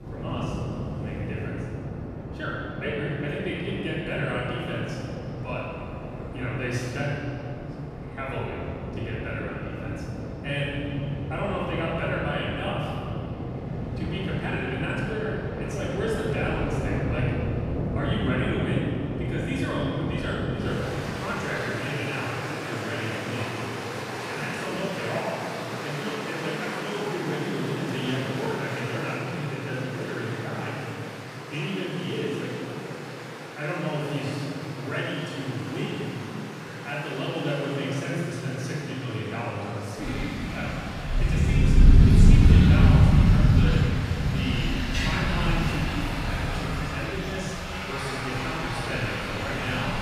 from us will make a difference. Sure, I agree. I think they did get better on defense, but you know they spent heavily to get better on defense and. I don't know if they got better by enough to be competitive, and that's where it's like, where's the balance there? Like, are you ready to win? Because these are a, these are these are co- contracts you're handed out as if you're ready to win, and I just don't know if they are. Like you don't it, like, I don't know if you're ready to win until you have a quarterback in there, and I don't think that Desmond Ritter is the guy. And even if he is, like, I don't know if he's ready to win at the level that would make sense to spend sixty million dollars on a safety. I don't know it just seems it seems imbalanced in terms of the timeline to compete to competitiveness versus the amount you're spending right now